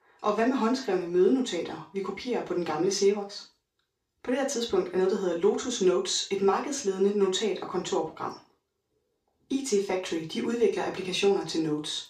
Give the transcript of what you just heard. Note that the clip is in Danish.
Og hvad med håndskrevne mødenotater, vi kopierer på den gamle Xerox? På det her tidspunkt er noget, der hedder Lotus Notes et markedsledende notat- og kontorprogram. IT Factory de udvikler applikationer til Notes.